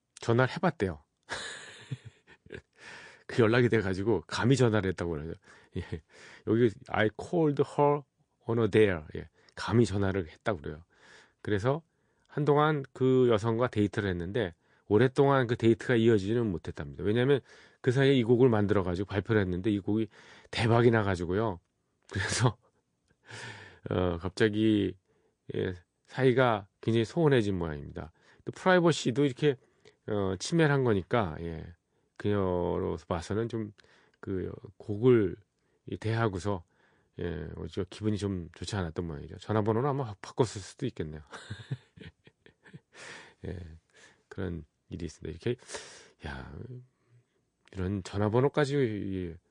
전화를 해봤대요. 그 연락이 돼 가지고 감히 전화를 했다고 그래요 예, 여기 I called her on a dare 예, 감히 전화를 했다고 그래요 그래서 한동안 그 여성과 데이트를 했는데 오랫동안 그 데이트가 이어지지는 못했답니다 왜냐하면 그 사이에 이 곡을 만들어 가지고 발표를 했는데 이 곡이 대박이 나 가지고요 그래서 어 갑자기 예, 사이가 굉장히 소원해진 모양입니다 또 프라이버시도 이렇게 침해를 어, 한 거니까 예. 그녀로서 봐서는 좀 그~ 곡을 이~ 대하고서 예 어~ 기분이 좀 좋지 않았던 모양이죠 전화번호는 아마 바꿨을 수도 있겠네요 예 그런 일이 있습니다 이렇게 야 이런 전화번호까지 이~